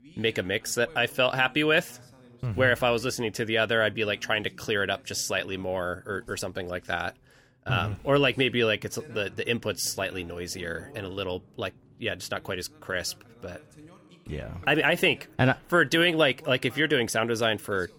make a mix that i felt happy with mm-hmm. where if i was listening to the other i'd be like trying to clear it up just slightly more or, or something like that um mm-hmm. or like maybe like it's the the input's slightly noisier and a little like yeah just not quite as crisp but yeah i mean i think and I- for doing like like if you're doing sound design for